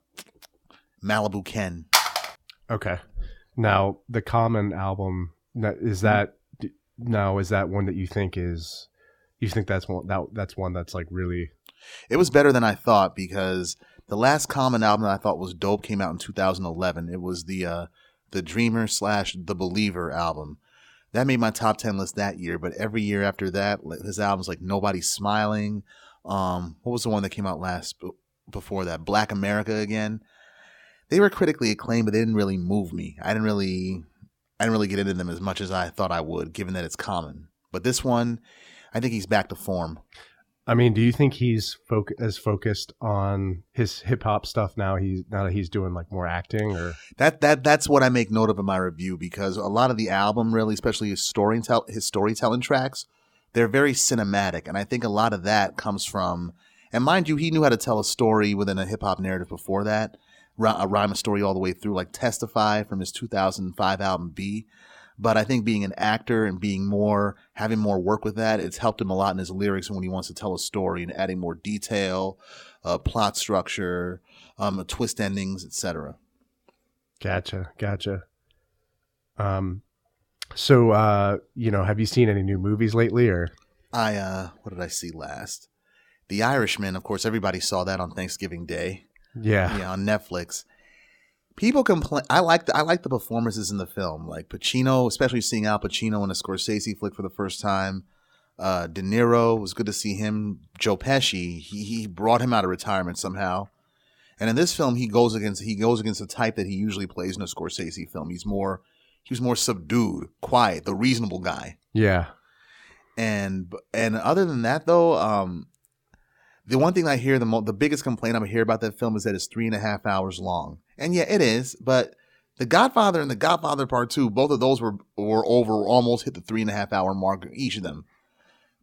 Malibu Ken. Okay now the common album that is that mm-hmm. now is that one that you think is you think that's one, that that's one that's like really it was better than i thought because the last common album that i thought was dope came out in 2011 it was the uh the dreamer slash the believer album that made my top 10 list that year but every year after that his album's like nobody's smiling um what was the one that came out last before that black america again they were critically acclaimed, but they didn't really move me. I didn't really, I didn't really get into them as much as I thought I would, given that it's common. But this one, I think he's back to form. I mean, do you think he's as fo- focused on his hip hop stuff now? He's now that he's doing like more acting, or that that that's what I make note of in my review because a lot of the album, really, especially his, story te- his storytelling tracks, they're very cinematic, and I think a lot of that comes from. And mind you, he knew how to tell a story within a hip hop narrative before that. A rhyme a story all the way through like testify from his 2005 album B but I think being an actor and being more having more work with that it's helped him a lot in his lyrics and when he wants to tell a story and adding more detail uh, plot structure um, twist endings etc gotcha gotcha um so uh, you know have you seen any new movies lately or I uh what did I see last the Irishman of course everybody saw that on Thanksgiving Day yeah yeah. on netflix people complain i like the, i like the performances in the film like pacino especially seeing al pacino in a scorsese flick for the first time uh de niro it was good to see him joe pesci he, he brought him out of retirement somehow and in this film he goes against he goes against the type that he usually plays in a scorsese film he's more he was more subdued quiet the reasonable guy yeah and and other than that though um the one thing I hear the mo- the biggest complaint I'm hear about that film is that it's three and a half hours long. And yeah, it is. But the Godfather and the Godfather Part Two, both of those were, were over almost hit the three and a half hour mark each of them.